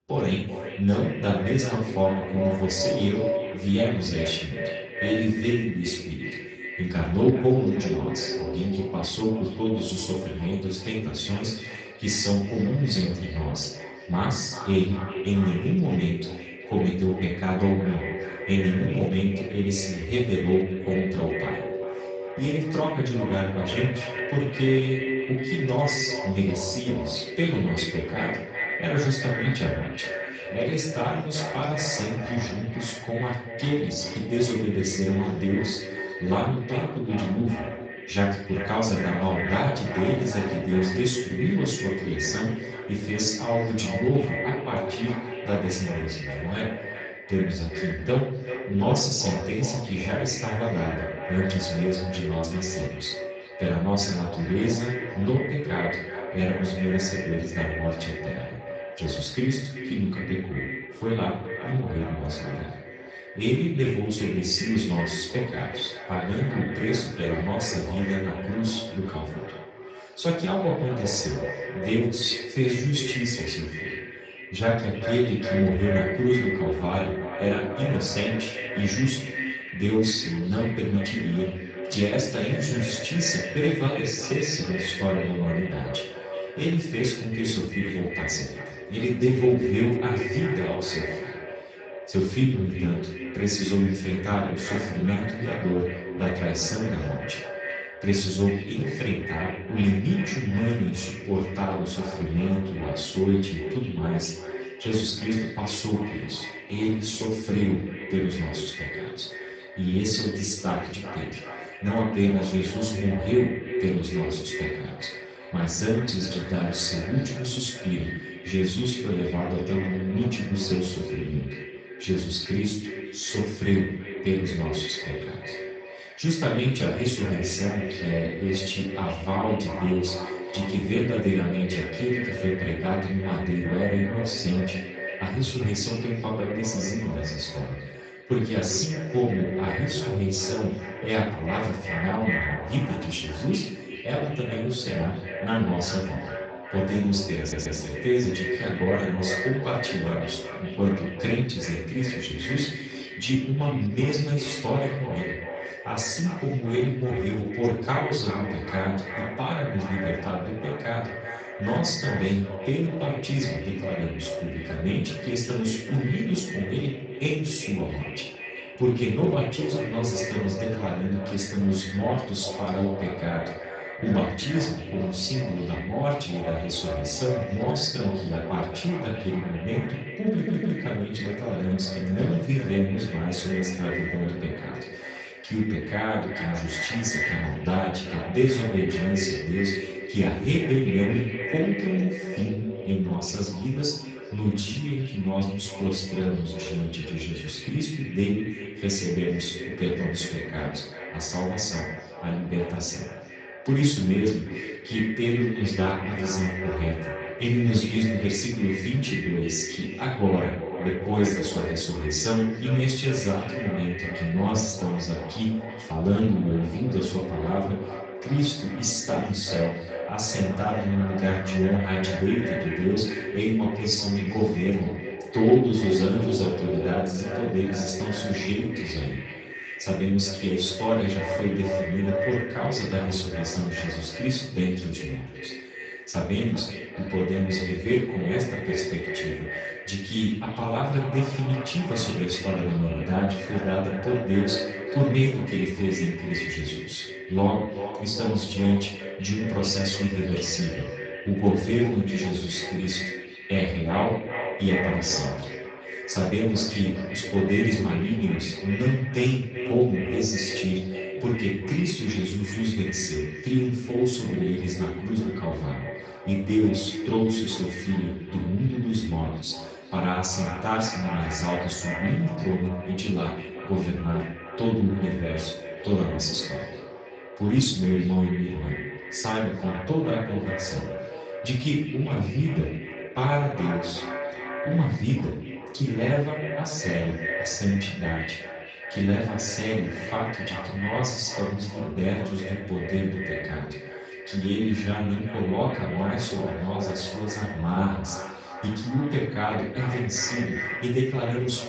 porém, não da mesma forma como você e eu viemos a este mundo. Ele veio do Espírito. Encarnou como um de nós, alguém que passou por todos os sofrimentos, tentações que são comuns entre nós. Mas ele, em nenhum momento, cometeu pecado algum. Em nenhum momento ele se rebelou contra o Pai. E ele troca de lugar com a gente porque o que nós merecíamos pelo nosso pecado era justamente a morte, era estarmos para sempre juntos com aqueles que desobedeceram a Deus lá no tempo do dilúvio, já que por causa da maldade deles é que Deus destruiu a sua criação e fez algo de novo a partir da descendência de Noé. Temos aqui então nossa sentença que já estava dada. Antes mesmo de nós nascermos. Pela nossa natureza, no pecado, éramos merecedores da morte eterna. Jesus Cristo, que nunca pecou, foi lá e morreu no nosso lugar. Ele levou sobre si os nossos pecados, pagando o preço pela nossa vida na cruz do Calvário. Só que algo aconteceu. Deus fez justiça ao seu Filho. Já que aquele que morreu na cruz do Calvário era inocente e justo, Deus não permitiria que esta injustiça prevalecesse na história da humanidade. Ele fez com que o seu filho voltasse à vida. Ele devolveu a vida ao seu filho. Seu filho, no entanto, precisou enfrentar o sofrimento e a dor da traição e da morte. Precisou enfrentar o limite humano em suportar o sofrimento, o açoite e tudo mais. Jesus Cristo passou por isso. Ele sofreu pelos nossos pecados. E esse é o destaque de Pedro. Não apenas Jesus morreu pelos nossos pecados, mas antes de dar o seu último suspiro, Jesus foi levado até o limite do seu sofrimento. Jesus Cristo sofreu pelos nossos pecados. Justamente a ressurreição, que é este aval de Deus de que verdadeiramente aquele que foi pregado no madeiro era inocente. A ressurreição tem um papel decisivo nessa história, porque assim como a ressurreição é a palavra final na vida de Jesus, ela também o será na nossa vida. Podemos ter a certeza de que agora nós compartilhamos, enquanto crentes em Cristo Jesus, de uma mesma história com Ele. Assim como Ele morreu por causa do pecado e para nos libertar do pecado, nós também. Pelo batismo declaramos publicamente que estamos unidos com ele em sua morte. Porque no batismo nós estamos declarando que estamos mortos para o pecado. O batismo como símbolo da morte e da ressurreição mostram que a partir daquele momento publicamente declaramos que não vivemos mais sob a escravidão do pecado. Que o pecado, que a injustiça, que a maldade, que a desobediência a Deus, que a rebelião encontram o fim em nossas vidas, no dia em que nós nos prostramos diante de Jesus Cristo e dele recebemos o perdão dos pecados, a salvação, a libertação. Por isso mesmo que Pedro nos dá a visão correta. Ele nos diz no versículo 22 que agora, depois da sua ressurreição, e neste exato momento em que nós estamos aqui falando e ouvindo a sua palavra, Cristo está no céu, assentado no lugar de honra à direita de Deus em uma posição de governo. Todos os anjos, autoridades e poderes estão sujeitos a Ele. Sabemos que a história já foi definida por causa da ressurreição de Jesus Cristo dentre os mortos. Sabemos e podemos viver com esta perspectiva de que a palavra definitiva sobre a história da humanidade foi dada por Deus por meio do que Ele fez em Cristo Jesus. Logo, estamos diante de um processo irreversível. O governo de Jesus Cristo é real e é para sempre. Sabemos que os poderes malignos não têm como resistir porque Cristo Jesus os venceu, triunfou sobre eles na cruz do Calvário e Deus trouxe o seu Filho do mundo dos mortos para assentar-se no mais alto e sublime trono e de lá governar todo o universo, toda a nossa história. Por isso, meu irmão e minha irmã, saiba com toda a convicção de que uma vida para Deus, uma vida que leva a sério a santidade, que leva a sério o fato de que nós estamos libertos do poder do pecado, que Ele já não coloca mais sobre nós as suas amarras e que o pecado é vencido e declaramos